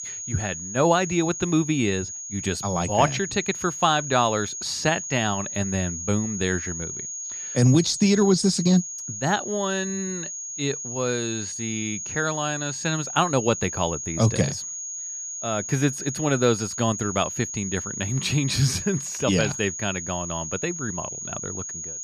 You had no idea what the movie is. You just like bought that. your ticket for five dollars, sat down, and then boom, there's your movie. And which theater was this again? That one. It was the Carolina Cinemas. I don't know what they call it these okay. days because uh, it's it's one of those that's gone through about 15 different name changes and stuff yeah. as they've kind of gone on. But they've remodeled now; they're looking good.